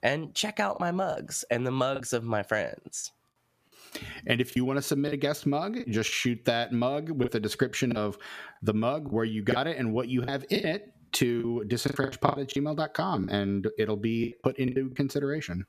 and check out my mugs and the mugs of my friends and if you want to submit a guest mug just shoot that mug with a description of the mug where you got it and what you have in it to disenfranchised at gmail.com and it'll be put into consideration